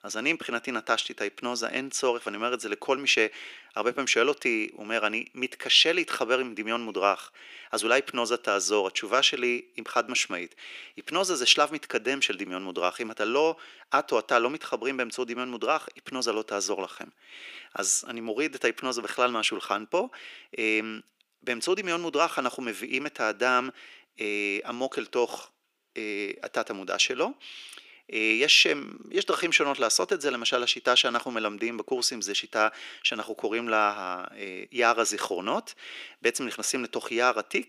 אז אני מבחינתי נטשתי את ההיפנוזה, אין צורך, ואני אומר את זה לכל מי שהרבה פעמים שואל אותי, הוא אומר, אני מתקשה להתחבר עם דמיון מודרך. אז אולי היפנוזה תעזור. התשובה שלי היא חד משמעית. היפנוזה זה שלב מתקדם של דמיון מודרך. אם אתה לא, את או אתה לא מתחברים באמצעות דמיון מודרך, היפנוזה לא תעזור לכם. אז אני מוריד את ההיפנוזה בכלל מהשולחן פה. באמצעות דמיון מודרך אנחנו מביאים את האדם עמוק אל תוך התת-עמודה שלו. יש, יש דרכים שונות לעשות את זה, למשל השיטה שאנחנו מלמדים בקורסים זו שיטה שאנחנו קוראים לה יער הזיכרונות. ה- ה- ה- בעצם נכנסים לתוך יער